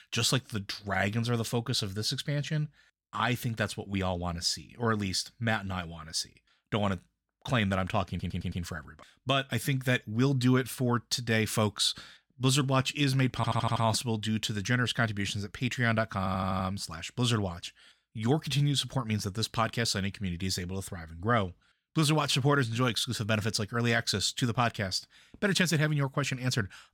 just like the dragons are the focus of this expansion. I think that's what we all want to see, or at least Matt and I want to see, don't want to claim that i'm talking for everybody. but i think that we'll do it for today, folks. blizzard watch is made possible due to the generous contributions at patreon.com slash blizzard your continued support means that this podcast and community is able to thrive and grow. blizzard watch supporters enjoy exclusive benefits like early access to the podcast, better chance at having your question answered